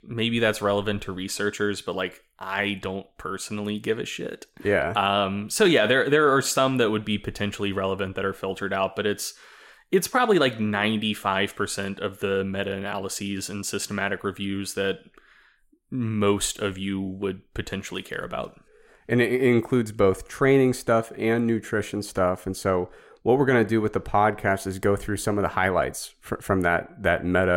maybe that's relevant to researchers but like I don't personally give a shit. Yeah. Um so yeah there there are some that would be potentially relevant that are filtered out but it's it's probably like 95% of the meta-analyses and systematic reviews that most of you would potentially care about. And it includes both training stuff and nutrition stuff and so what we're going to do with the podcast is go through some of the highlights fr- from that, that meta